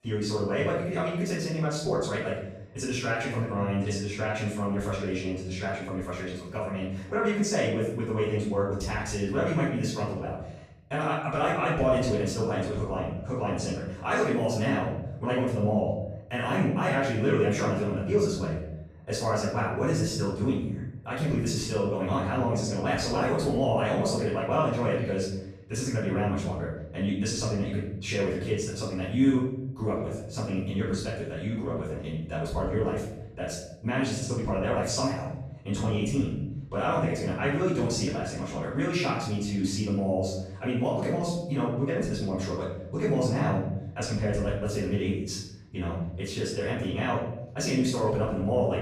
sort of way, but you could I mean you could say the same thing about sports, right? Like it's a distraction from the grind, it's a distraction from your frustrations, a distraction from your frustrations with government, whatever you could say with with the way things work, with taxes, whatever you might be disgruntled about. And I but I, I bought into it and still buy into it hook line hook line and sinker. I look at malls now when I go into the mall and i'm i actually literally i'm sure i'm not the only one that feels this way as far as like wow what is this still doing here i can't believe this is still going on how long is this going to last so when i go into a mall i almost look at it like well enjoy it because this isn't going to be around much longer and you this is something that you could share with your kids something that you grew up with something in your perspective that you grew up with and, and that was part of your life that's manages to still be part of their life somehow In 2018, but I don't think it's gonna, I really don't see it lasting much longer. It really shocks me to see the malls. I mean, look at malls, you know, we'll get into this more, I'm sure, but look at malls now as compared to like, let's say the mid 80s, you know, it's just they're emptying out. I see a new store open up in the mall